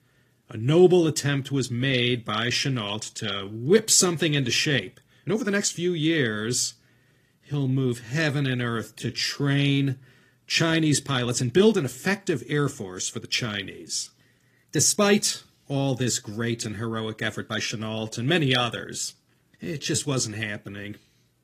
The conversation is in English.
a noble attempt was made by Chenault to whip something into shape. And over the next few years, he'll move heaven and earth to train Chinese pilots and build an effective air force for the Chinese. Despite all this great and heroic effort by Chenault and many others, it just wasn't happening.